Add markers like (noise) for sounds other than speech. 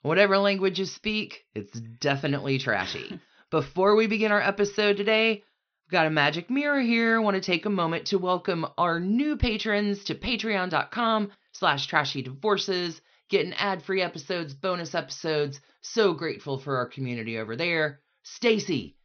Whatever language you speak, it's definitely trashy. (laughs) Before we begin our episode today, we've got a magic mirror here. I want to take a moment to welcome our new patrons to patreon.com slash trashydivorces, an ad-free episodes, bonus episodes. So grateful for our community over there. Stacy,